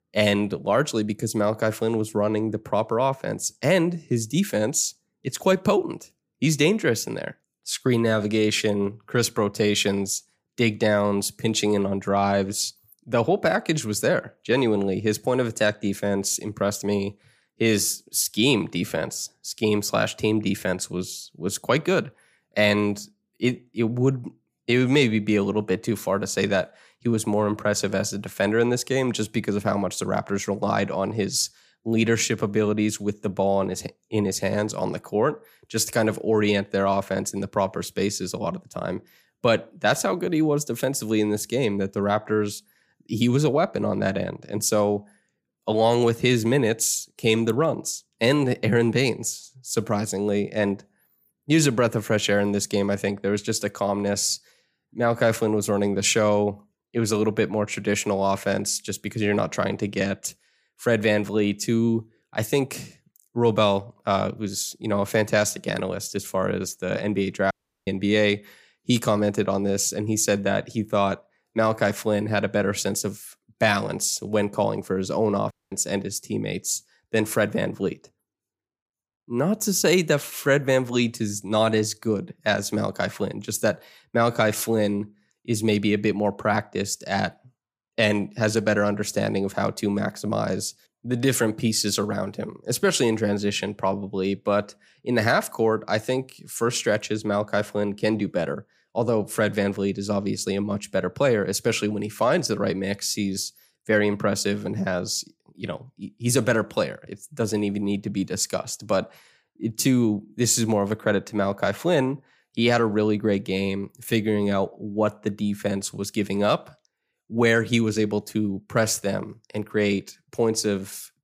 and largely because Malachi Flynn was running the proper offense and his defense, it's quite potent. He's dangerous in there. Screen navigation, crisp rotations, dig downs, pinching in on drives. The whole package was there. Genuinely. His point of attack defense impressed me. His scheme defense, scheme slash team defense was was quite good. And it it would it would maybe be a little bit too far to say that he was more impressive as a defender in this game just because of how much the Raptors relied on his leadership abilities with the ball in his, in his hands on the court just to kind of orient their offense in the proper spaces a lot of the time. But that's how good he was defensively in this game, that the Raptors, he was a weapon on that end. And so along with his minutes came the runs and Aaron Baines, surprisingly. And he a breath of fresh air in this game, I think. There was just a calmness. Malachi Flynn was running the show. It was a little bit more traditional offense just because you're not trying to get... Fred Van Vliet, who I think Robel uh, was you know, a fantastic analyst as far as the NBA draft NBA. He commented on this and he said that he thought Malachi Flynn had a better sense of balance when calling for his own offense and his teammates than Fred Van Vliet. Not to say that Fred Van Vliet is not as good as Malachi Flynn, just that Malachi Flynn is maybe a bit more practiced at. And has a better understanding of how to maximize the different pieces around him, especially in transition. Probably, but in the half court, I think first stretches, Malachi Flynn can do better. Although Fred Van Vliet is obviously a much better player, especially when he finds the right mix, he's very impressive and has you know he's a better player. It doesn't even need to be discussed. But to this is more of a credit to Malachi Flynn. He had a really great game figuring out what the defense was giving up. Where he was able to press them and create points of